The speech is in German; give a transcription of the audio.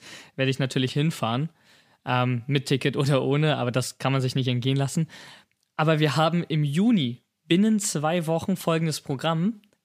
werde ich natürlich hinfahren. Ähm, mit Ticket oder ohne. Aber das kann man sich nicht entgehen lassen. Aber wir haben im Juni, binnen zwei Wochen, folgendes Programm.